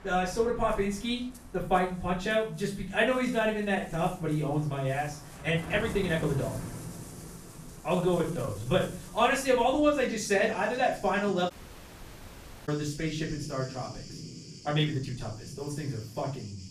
uh, Soda Popinski, the fight and punch out. Just be- I know he's not even that tough, but he owns my ass. And everything in Echo the Dolphin i'll go with those but honestly of all the ones i just said either that final level the spaceship in star tropics are maybe the two toughest those things are fucking